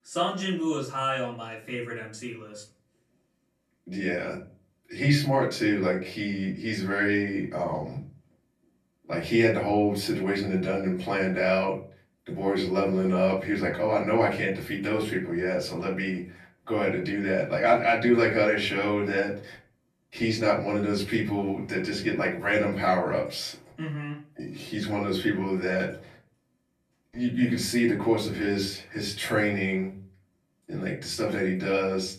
Sanjin Mu is high on my favorite MC list. Yeah, he's smart too. Like he—he's very, um like he had the whole situation in Dunton planned out. The boys are leveling up. He was like, "Oh, I know I can't defeat those people yet, so let me go ahead and do that." Like I—I I do like how they show that he's not one of those people that just get like random power ups. Mm-hmm. He's one of those people that. You you can see the course of his his training and like the stuff that he does